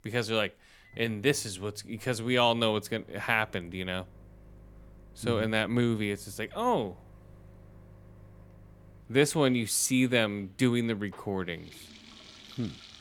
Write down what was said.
because they're like, "And this is what's because we all know what's gonna happen, you know. So mm-hmm. in that movie, it's just like, "Oh, this one you see them doing the recordings, hmm.